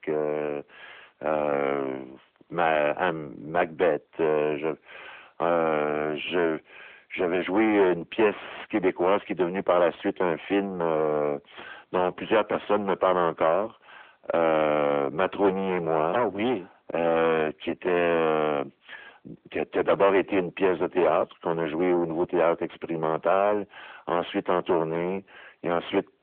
euh, euh, ma Macbeth. Euh, je, euh, je j'avais joué une pièce québécoise qui est devenue par la suite un film euh, dont plusieurs personnes me parlent encore, euh, Matroni et moi. Ah oui. Euh, qui était. Euh, qui a d'abord été une pièce de théâtre, qu'on a joué au Nouveau Théâtre Expérimental, ensuite en tournée. Et ensuite,